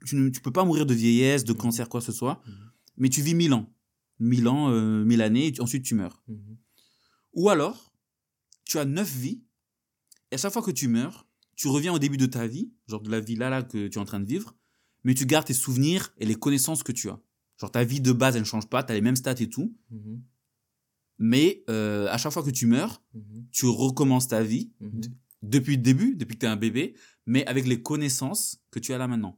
tu ne tu peux pas mourir de vieillesse, de mmh. cancer, quoi que ce soit. Mmh. Mais tu vis mille ans. Mille ans, mille euh, années, et tu, ensuite tu meurs. Mmh. Ou alors... Tu as neuf vies, et à chaque fois que tu meurs, tu reviens au début de ta vie, genre de la vie là-là que tu es en train de vivre, mais tu gardes tes souvenirs et les connaissances que tu as. Genre ta vie de base, elle ne change pas, tu as les mêmes stats et tout. Mm-hmm. Mais euh, à chaque fois que tu meurs, mm-hmm. tu recommences ta vie, mm-hmm. t- depuis le début, depuis que tu es un bébé, mais avec les connaissances que tu as là maintenant.